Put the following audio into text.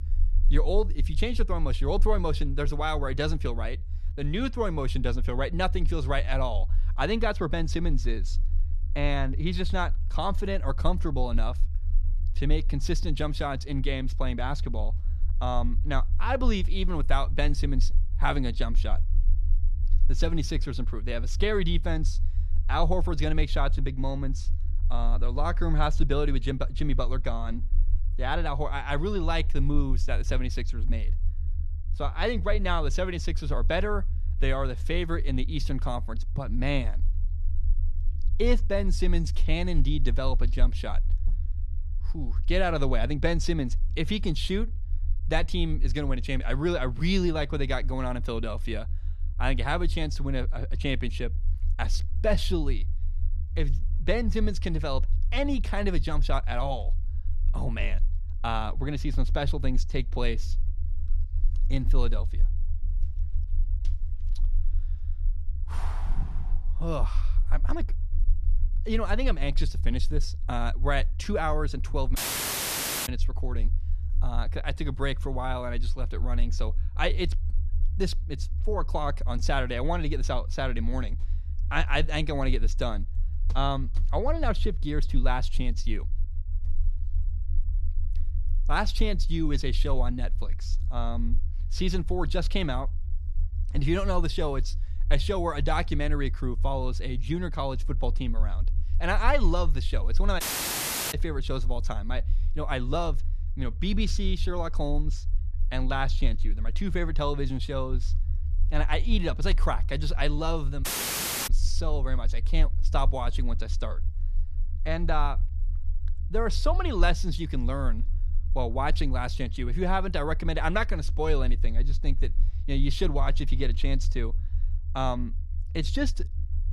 your old if you change your throwing motion your old throwing motion there's a while where it doesn't feel right the new throwing motion doesn't feel right nothing feels right at all i think that's where ben simmons is and he's just not confident or comfortable enough to make consistent jump shots in games playing basketball um, now, I believe even without Ben Simmons having a jump shot, the 76ers improved. They have a scary defense. Al Horford's going to make shots in big moments. Uh, their locker room has stability with Jim, Jimmy Butler gone. They added Al Hor- I, I really like the moves that the 76ers made. So I think right now the 76ers are better. They are the favorite in the Eastern Conference. But man, if Ben Simmons can indeed develop a jump shot, whew, get out of the way. I think Ben Simmons, if he can shoot, that team is going to win a championship. I really, I really like what they got going on in Philadelphia. I think they have a chance to win a, a championship, especially if Ben Simmons can develop any kind of a jump shot at all. Oh man, uh, we're going to see some special things take place in Philadelphia. i I'm, I'm you know, I think I'm anxious to finish this. Uh, we're at two hours and twelve minutes recording. Uh, I took a break for a while and I just left it running. So I it's this it's four o'clock on Saturday. I wanted to get this out Saturday morning. I, I think I want to get this done. Um, I want to now shift gears to Last Chance You. Last Chance You is a show on Netflix. Um, season four just came out, and if you don't know the show, it's a show where a documentary crew follows a junior college football team around. And I, I love the show. It's one of my favorite shows of all time. I you know I love. You know, BBC, Sherlock Holmes, and Last Chance You. They're my two favorite television shows. And I, I eat it up. It's like crack. I just, I love them so very much. I can't stop watching once I start. And uh, there are so many lessons you can learn while watching Last Chance You. If you haven't, I recommend it. I'm not going to spoil anything. I just think that, you know, you should watch if you get a chance to. Um, it's just